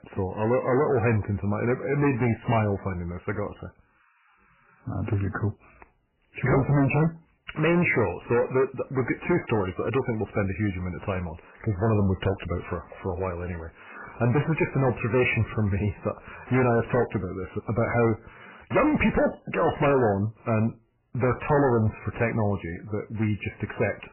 so a little hint into my. It made me smile finding this. I gotta say, that no, does look cool. Should we cool. go to the main show? main show so that we've got two stories that i don't think we'll spend a huge amount of time on because one of them we've talked about for for a while anyway and this is just an observation from me that you and i have talked about this about how young people get off my lawn and their tolerance for technology that we just accept